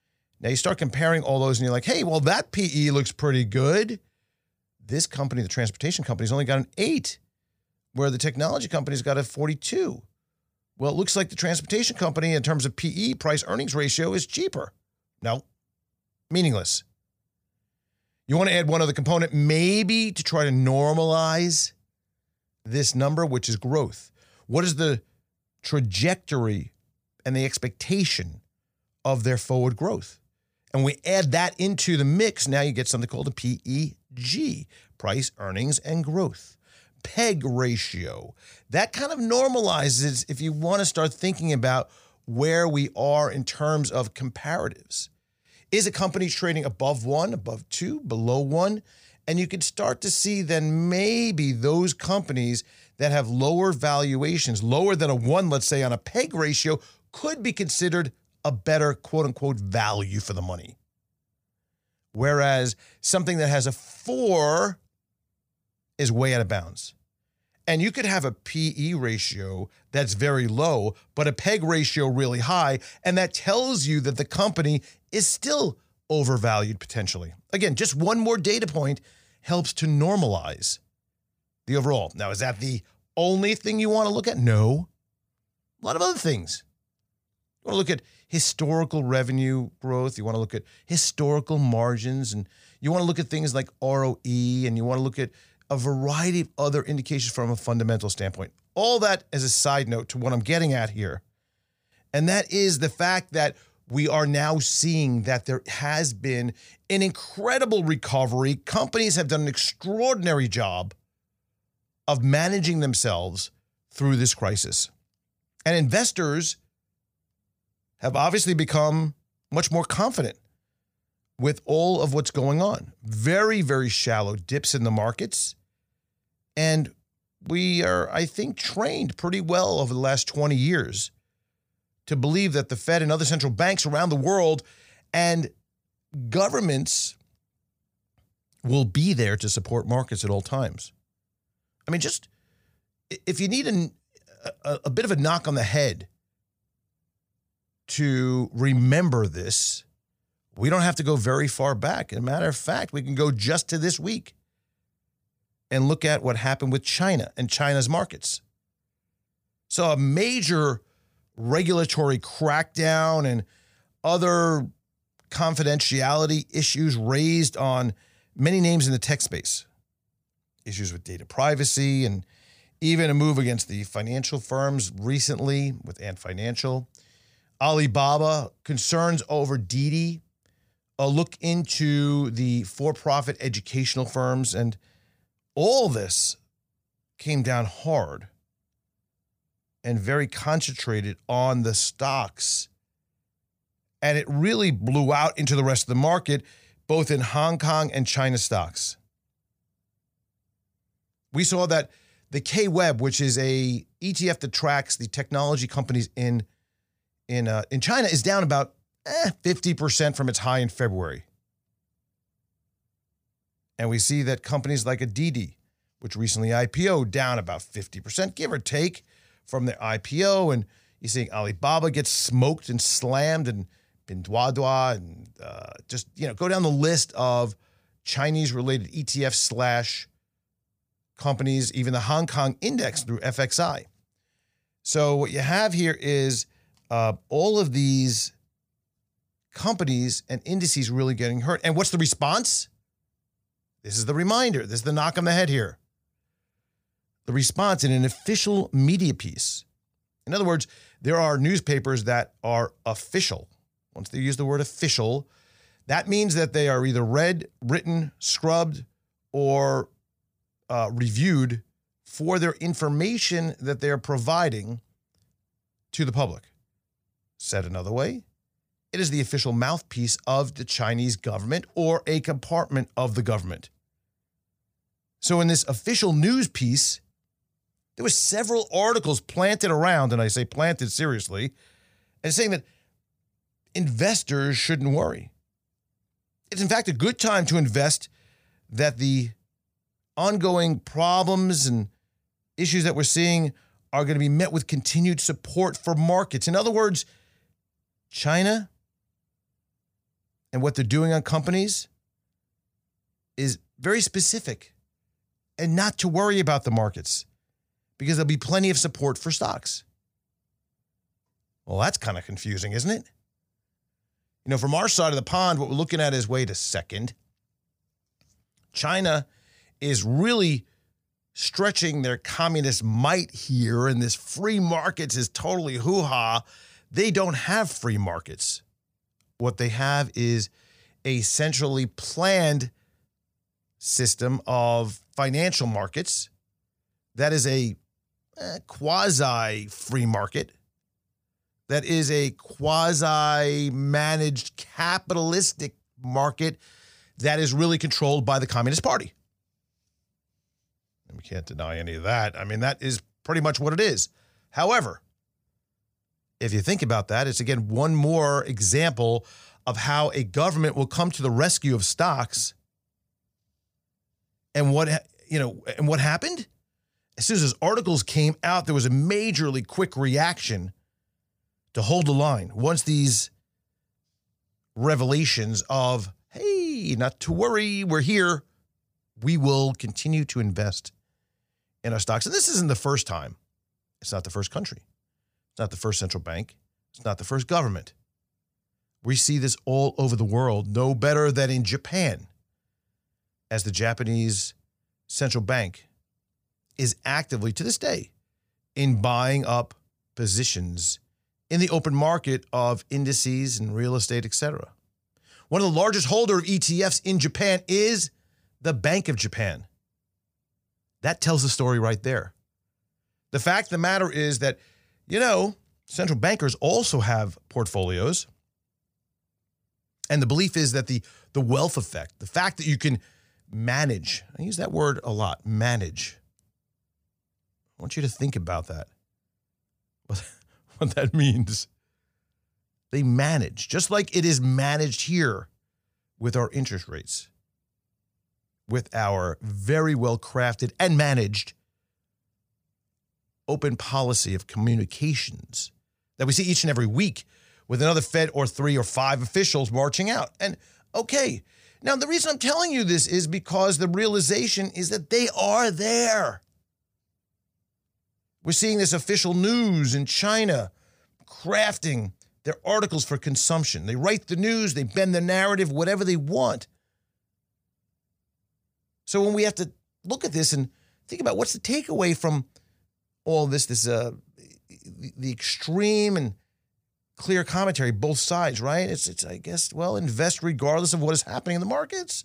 Now you start comparing all those and you're like, hey, well, that P.E. looks pretty good. This company, the transportation company, has only got an eight where the technology company has got a 42. Well, it looks like the transportation company, in terms of PE, price earnings ratio is cheaper. No, meaningless. You want to add one other component, maybe to try to normalize this number, which is growth. What is the trajectory and the expectation of their forward growth? And we add that into the mix. Now you get something called a PEG price, earnings, and growth peg ratio that kind of normalizes if you want to start thinking about where we are in terms of comparatives is a company trading above 1 above 2 below 1 and you can start to see then maybe those companies that have lower valuations lower than a 1 let's say on a peg ratio could be considered a better quote unquote value for the money whereas something that has a 4 is way out of bounds. And you could have a PE ratio that's very low, but a PEG ratio really high. And that tells you that the company is still overvalued potentially. Again, just one more data point helps to normalize the overall. Now, is that the only thing you want to look at? No. A lot of other things. You want to look at historical revenue growth. You want to look at historical margins. And you want to look at things like ROE. And you want to look at a variety of other indications from a fundamental standpoint. All that as a side note to what I'm getting at here. And that is the fact that we are now seeing that there has been an incredible recovery. Companies have done an extraordinary job of managing themselves through this crisis. And investors have obviously become much more confident with all of what's going on. Very, very shallow dips in the markets. And we are, I think, trained pretty well over the last 20 years to believe that the Fed and other central banks around the world and governments will be there to support markets at all times. I mean, just if you need a, a, a bit of a knock on the head to remember this, we don't have to go very far back. As a matter of fact, we can go just to this week. And look at what happened with China and China's markets. So, a major regulatory crackdown and other confidentiality issues raised on many names in the tech space. Issues with data privacy and even a move against the financial firms recently with Ant Financial, Alibaba, concerns over Didi, a look into the for profit educational firms and all this came down hard and very concentrated on the stocks and it really blew out into the rest of the market both in hong kong and china stocks we saw that the k web which is a etf that tracks the technology companies in, in, uh, in china is down about eh, 50% from its high in february and we see that companies like Adidi, which recently IPO down about 50%, give or take, from their IPO. And you're seeing Alibaba gets smoked and slammed and dua. and uh, just you know, go down the list of Chinese-related ETF slash companies, even the Hong Kong index through FXI. So, what you have here is uh, all of these companies and indices really getting hurt. And what's the response? This is the reminder. This is the knock on the head here. The response in an official media piece. In other words, there are newspapers that are official. Once they use the word official, that means that they are either read, written, scrubbed, or uh, reviewed for their information that they are providing to the public. Said another way. It is the official mouthpiece of the Chinese government or a compartment of the government. So, in this official news piece, there were several articles planted around, and I say planted seriously, and saying that investors shouldn't worry. It's, in fact, a good time to invest, that the ongoing problems and issues that we're seeing are going to be met with continued support for markets. In other words, China. And what they're doing on companies is very specific and not to worry about the markets because there'll be plenty of support for stocks. Well, that's kind of confusing, isn't it? You know, from our side of the pond, what we're looking at is wait a second. China is really stretching their communist might here, and this free markets is totally hoo-ha. They don't have free markets. What they have is a centrally planned system of financial markets that is a quasi free market, that is a quasi managed capitalistic market that is really controlled by the Communist Party. And we can't deny any of that. I mean, that is pretty much what it is. However, if you think about that, it's again one more example of how a government will come to the rescue of stocks, and what you know, and what happened as soon as those articles came out, there was a majorly quick reaction to hold the line. Once these revelations of "Hey, not to worry, we're here, we will continue to invest in our stocks," and this isn't the first time; it's not the first country it's not the first central bank. it's not the first government. we see this all over the world, no better than in japan, as the japanese central bank is actively to this day in buying up positions in the open market of indices and real estate, et cetera. one of the largest holder of etfs in japan is the bank of japan. that tells the story right there. the fact, of the matter is that. You know, central bankers also have portfolios, and the belief is that the the wealth effect, the fact that you can manage I use that word a lot, manage. I want you to think about that, what that means. They manage, just like it is managed here with our interest rates, with our very well-crafted and managed. Open policy of communications that we see each and every week with another Fed or three or five officials marching out. And okay, now the reason I'm telling you this is because the realization is that they are there. We're seeing this official news in China crafting their articles for consumption. They write the news, they bend the narrative, whatever they want. So when we have to look at this and think about what's the takeaway from all this, this is uh, the extreme and clear commentary, both sides, right? It's, it's, I guess, well, invest regardless of what is happening in the markets.